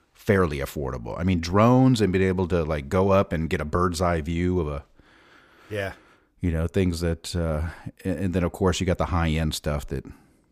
fairly affordable. I mean, drones and being able to like go up and get a bird's eye view of a yeah, you know, things that, uh... and then of course you got the high end stuff that